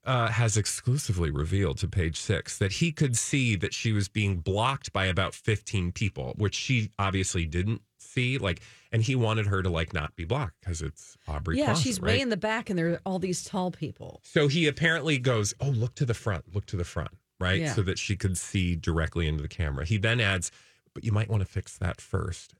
uh, has exclusively revealed to Page Six that he could see that she was being blocked by about fifteen people, which she obviously didn't see. Like, and he wanted her to like not be blocked because it's Aubrey. Yeah, Pawson, she's right? way in the back, and there are all these tall people. So he apparently goes, "Oh, look to the front! Look to the front!" Right, yeah. so that she could see directly into the camera. He then adds. But you might want to fix that first.